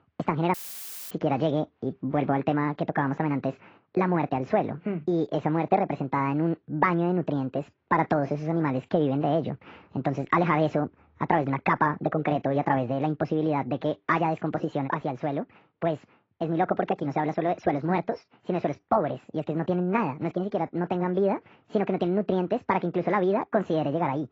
están generando siquiera llegue. Y vuelvo al tema que tocábamos también antes, la muerte al suelo. Hmm. Y esa muerte representada en un baño de nutrientes para todos esos animales que viven de ello. Entonces, alejar eso a través de una capa de concreto y a través de la imposibilidad de que haya descomposición hacia el suelo, pues es muy loco porque aquí no se habla solo de suelos muertos, sino de suelos pobres. Y es que no tienen nada, no es que ni siquiera no tengan vida sino que no tienen nutrientes para que incluso la vida considere llegar ahí